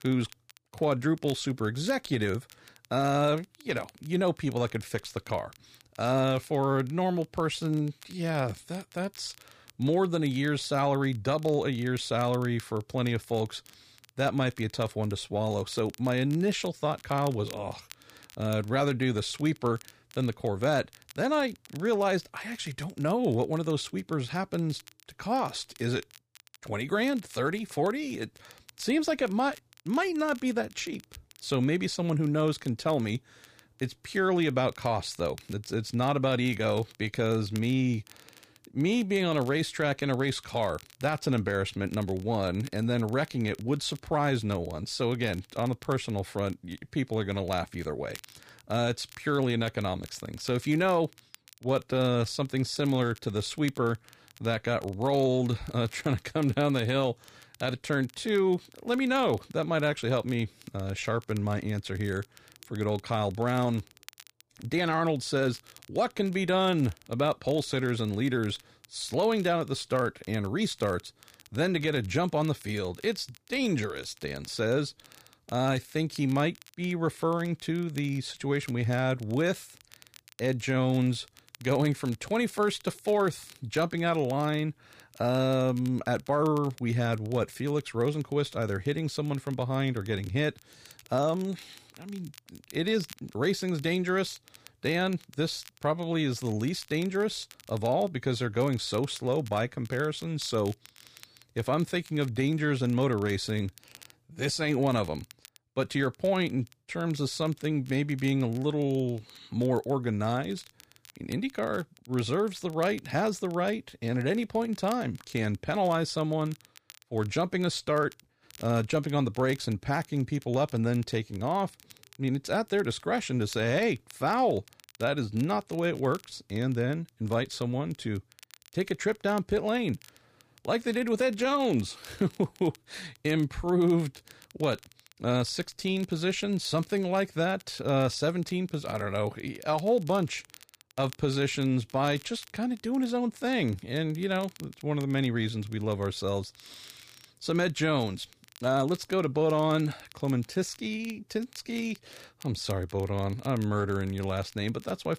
who's quadruple super executive uh you know you know people that could fix the car uh for a normal person yeah that that's more than a year's salary double a year's salary for plenty of folks that might be a tough one to swallow so my initial thought kyle was oh, i'd rather do the sweeper than the corvette then i realized i actually don't know what one of those sweepers happens to cost is it 20 grand 30 40 it seems like it might might not be that cheap, so maybe someone who knows can tell me. It's purely about cost, though. It's it's not about ego because me me being on a racetrack in a race car that's an embarrassment. Number one, and then wrecking it would surprise no one. So again, on the personal front, people are going to laugh either way. Uh, it's purely an economics thing. So if you know what uh something similar to the sweeper that got rolled uh, trying to come down the hill to turn two, let me know. That might actually help me uh, sharpen my answer here for good old Kyle Brown. Dan Arnold says, "What can be done about pole sitters and leaders slowing down at the start and restarts, then to get a jump on the field? It's dangerous." Dan says, uh, "I think he might be referring to the situation we had with Ed Jones going from 21st to fourth, jumping out of line." um at barber we had what felix rosenquist either hitting someone from behind or getting hit um i mean it is racing's dangerous dan this probably is the least dangerous of all because they're going so slow by comparison so if i'm thinking of dangers in motor racing this ain't one of them but to your point in terms of something maybe being a little more organized I mean, IndyCar reserves the right, has the right, and at any point in time can penalize someone for jumping a start, uh, jumping on the brakes and packing people up and then taking off. I mean, it's at their discretion to say, hey, foul. That is not the way it works. And then invite someone to take a trip down pit lane like they did with Ed Jones, who improved, what, uh, 16 positions, something like that, uh, 17, I don't know, a whole bunch of positions by just kinda of doing his own thing. And, you know, it's one of the many reasons we love ourselves. So Matt Jones. Uh let's go to Bodon Clementisky. Tinsky? I'm sorry, Bodon. I'm murdering your last name, but that's why